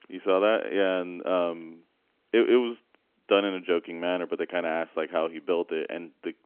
you saw that yeah and um it, it was done in a joking manner but they kind of asked like how he built it and the